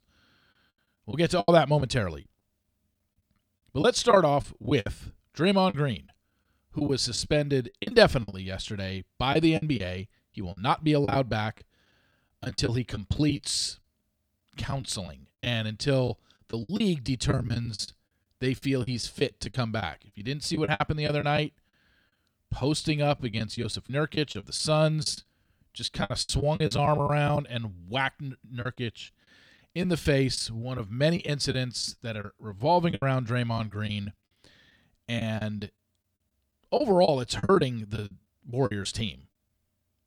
We'll get to all that momentarily. But let's start off with Draymond Green, who was suspended indefinitely yesterday by the NBA. He will not be allowed back until he completes. Counseling and until the league determines they feel he's fit to come back. If you didn't see what happened the other night, posting up against Josef Nurkic of the Suns just kind of swung his arm around and whacked Nurkic in the face. One of many incidents that are revolving around Draymond Green, and overall, it's hurting the Warriors team.